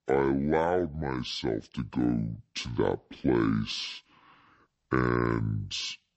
I, I allowed myself to go to that place and